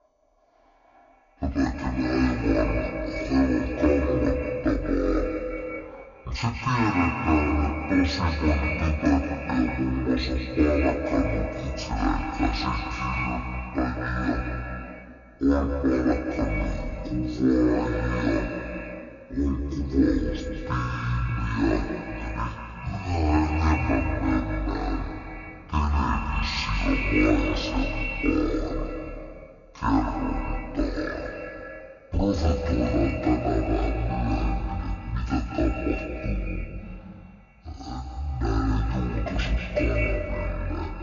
jotakin aivan, aivan kammottavaa. Mutta se tiedetään, että tosi moni tubetteja on muun muassa palkannut itselleen käsikirjoittajia, on palkannut jo kuvaajia, on kuvaustiimiä, eli yhä enemmän mennään televisiomaisempaan kerrontaan. Profetoidaan tänään vähän myöhemmin, että mitä tapahtuu näille julkaisukanaville,